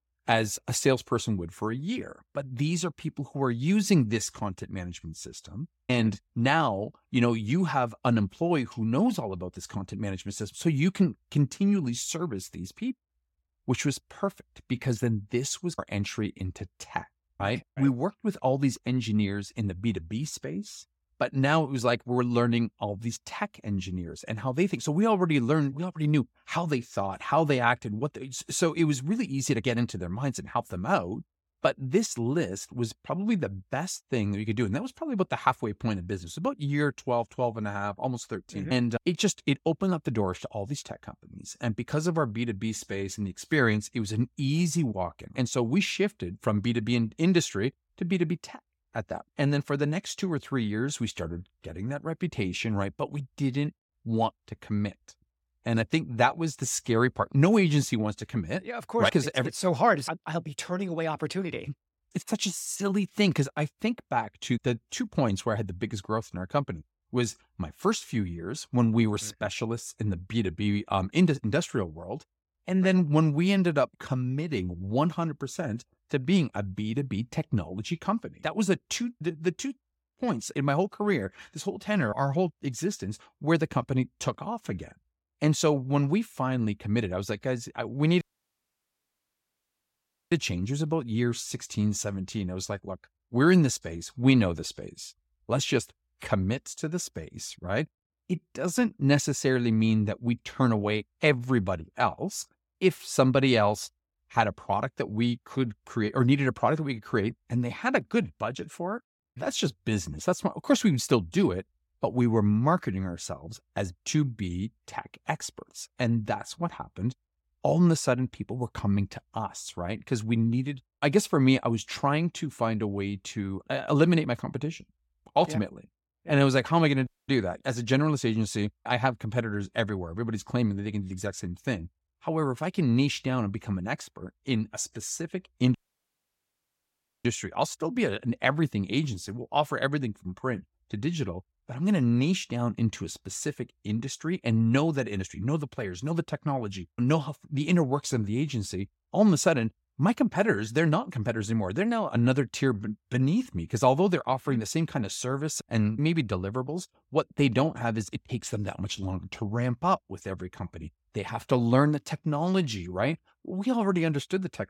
as a salesperson would for a year but these are people who are using this content management system and now you know you have an employee who knows all about this content management system so you can continually service these people which was perfect because then this was our entry into tech, right? right? We worked with all these engineers in the B2B space, but now it was like we're learning all these tech engineers and how they think. So we already learned, we already knew how they thought, how they acted, what they, so it was really easy to get into their minds and help them out. But this list was probably the best thing that we could do. And that was probably about the halfway point of business, about year 12, 12 and a half, almost 13. Mm-hmm. And it just, it opened up the doors to all these tech companies. And because of our B2B space and the experience, it was an easy walk in. And so we shifted from B2B in industry to B2B tech at that. And then for the next two or three years, we started getting that reputation, right? But we didn't want to commit and i think that was the scary part no agency wants to commit yeah of course because right? it's, every- it's so hard it's, i'll be turning away opportunity it's such a silly thing because i think back to the two points where i had the biggest growth in our company was my first few years when we were specialists in the b2b um, industrial world and then when we ended up committing 100% to being a b2b technology company that was a two, the, the two points in my whole career this whole tenor, our whole existence where the company took off again and so when we finally committed, I was like, guys, I, we need to change. It was about year 16, 17. I was like, look, we're in the space. We know the space. Let's just commit to the space, right? It doesn't necessarily mean that we turn away everybody else. If somebody else had a product that we could create or needed a product that we could create and they had a good budget for it, that's just business. That's what, of course, we would still do it, but we were marketing ourselves as to be tech experts. And that's what happened. All of a sudden, people were coming to us, right? Because we needed, I guess for me, I was trying to find a way to eliminate my competition ultimately. Yeah. Yeah. And I was like, how am I going to do that? As a generalist agency, I have competitors everywhere. Everybody's claiming that they can do the exact same thing. However, if I can niche down and become an expert in a specific industry, I'll still be an everything agency, we'll offer everything from print to digital. But I'm going to niche down into a specific industry and know that industry, know the players, know the technology, know how the inner works of the agency. All of a sudden, my competitors, they're not competitors anymore. They're now another tier beneath me because although they're offering the same kind of service and maybe deliverables, what they don't have is it takes them that much longer to ramp up with every company they have to learn the technology right we already understood the